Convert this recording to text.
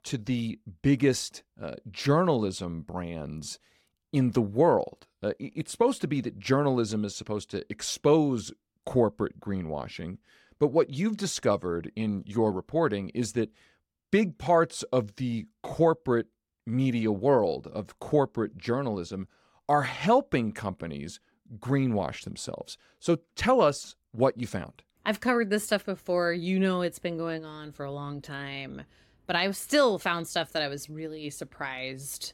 To the biggest uh, journalism brands in the world. Uh, it's supposed to be that journalism is supposed to expose corporate greenwashing. But what you've discovered in your reporting is that big parts of the corporate media world, of corporate journalism, are helping companies greenwash themselves. So tell us what you found. I've covered this stuff before. You know it's been going on for a long time but i still found stuff that i was really surprised